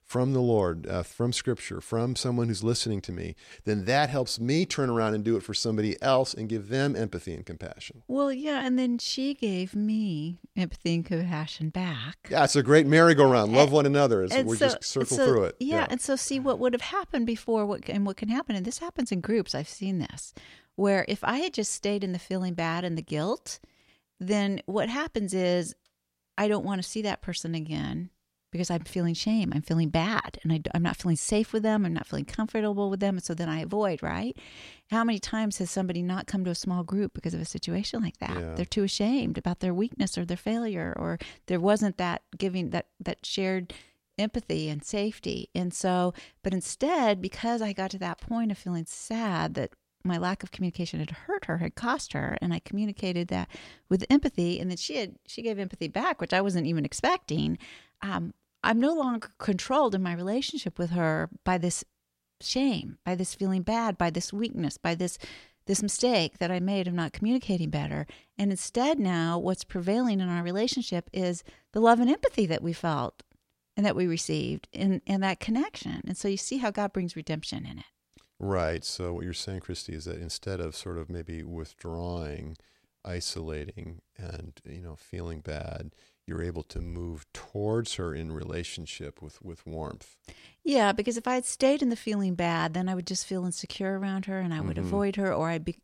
from the Lord, uh, from scripture, from someone who's listening to me, then that helps me turn around and do it for somebody else and give them empathy and compassion. Well, yeah. And then she gave me empathy and compassion back. Yeah. It's a great merry-go-round. Love and, one another. We so, just circle so, through it. Yeah, yeah. And so see what would have happened before what and what can happen. And this happens in groups. I've seen this, where if I had just stayed in the feeling bad and the guilt- then what happens is I don't want to see that person again because I'm feeling shame. I'm feeling bad and I, I'm not feeling safe with them. I'm not feeling comfortable with them. And so then I avoid, right? How many times has somebody not come to a small group because of a situation like that? Yeah. They're too ashamed about their weakness or their failure, or there wasn't that giving that, that shared empathy and safety. And so, but instead, because I got to that point of feeling sad that my lack of communication had hurt her, had cost her, and I communicated that with empathy, and that she had she gave empathy back, which I wasn't even expecting. Um, I'm no longer controlled in my relationship with her by this shame, by this feeling bad, by this weakness, by this this mistake that I made of not communicating better. And instead, now what's prevailing in our relationship is the love and empathy that we felt and that we received, and and that connection. And so you see how God brings redemption in it. Right, so what you're saying, Christy, is that instead of sort of maybe withdrawing, isolating, and you know feeling bad, you're able to move towards her in relationship with with warmth. Yeah, because if I had stayed in the feeling bad, then I would just feel insecure around her, and I would mm-hmm. avoid her, or I'd